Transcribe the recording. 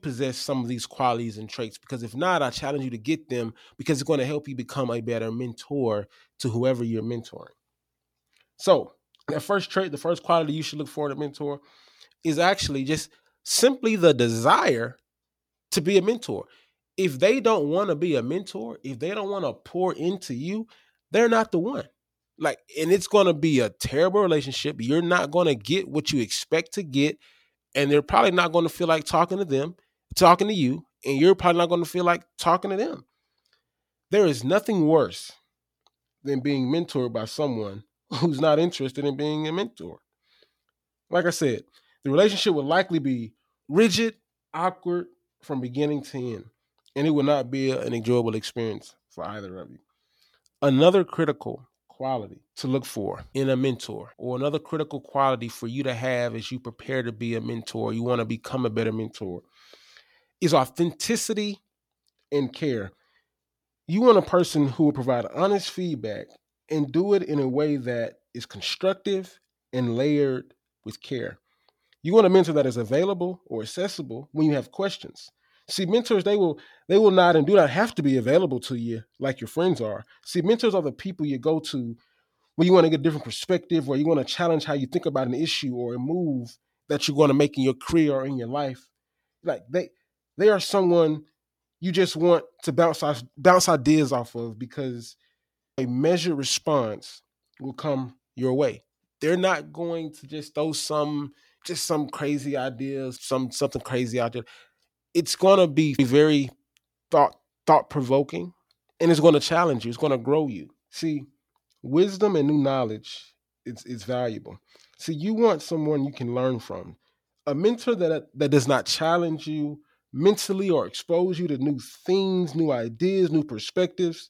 some of these qualities and traits because if not i challenge you to get them because it's going to help you become a better mentor to whoever you're mentoring so the first trait the first quality you should look for in a mentor is actually just simply the desire to be a mentor if they don't want to be a mentor if they don't want to pour into you they're not the one like and it's going to be a terrible relationship you're not going to get what you expect to get and they're probably not going to feel like talking to them, talking to you, and you're probably not going to feel like talking to them. There is nothing worse than being mentored by someone who's not interested in being a mentor. Like I said, the relationship will likely be rigid, awkward from beginning to end, and it will not be an enjoyable experience for either of you. Another critical Quality to look for in a mentor, or another critical quality for you to have as you prepare to be a mentor, you want to become a better mentor, is authenticity and care. You want a person who will provide honest feedback and do it in a way that is constructive and layered with care. You want a mentor that is available or accessible when you have questions. See mentors they will they will not and do not have to be available to you like your friends are. See mentors are the people you go to when you want to get a different perspective or you want to challenge how you think about an issue or a move that you're going to make in your career or in your life. Like they they are someone you just want to bounce, off, bounce ideas off of because a measured response will come your way. They're not going to just throw some just some crazy ideas, some something crazy out there. It's going to be very thought provoking and it's going to challenge you. It's going to grow you. See, wisdom and new knowledge is, is valuable. See, you want someone you can learn from. A mentor that, that does not challenge you mentally or expose you to new things, new ideas, new perspectives,